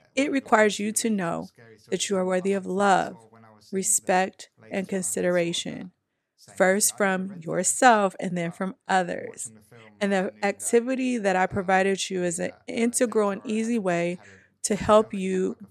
it requires you to know that you are worthy of love. Respect and consideration, first from yourself and then from others. And the activity that I provided you is an integral and easy way to help you